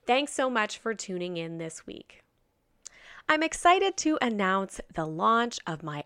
Thanks so much for tuning in this week. I'm excited to announce the launch of my